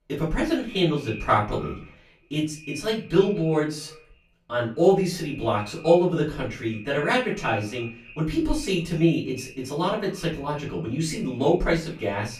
if a president handles it properly, it's it's like billboards on all these city blocks all over the country that are advertising when people see to me it's it's a lot of it psychological. When you see low price of gas,